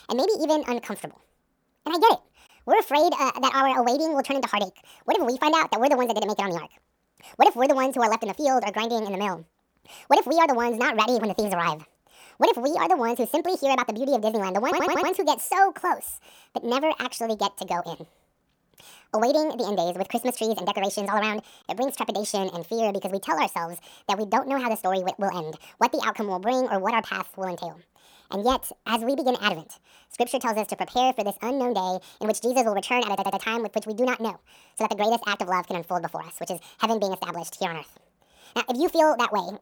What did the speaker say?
and maybe even uncomfortable. And I get it. We're afraid uh, that our awaiting will turn into heartache. What if we find out that we're the ones that didn't make it on the ark? What if we're the ones who are left in the field or grinding in the mill? What if we are the ones not ready when the thieves arrive? What if we are the ones who simply hear about the beauty of Disneyland, the ones who get so close but never actually get to go in? Awaiting the end days with Christmas trees and decorations all around, it brings trepidation and fear because we tell ourselves that we don't know how the story will end, what the outcome will bring, or what our paths will entail. And yet, as we begin Advent, Scripture tells us to prepare for this unknown day in which Jesus will return at a time with which we do not know. So that the greatest act of love can unfold before us, which is heaven being established here on earth. Now, if you feel that way,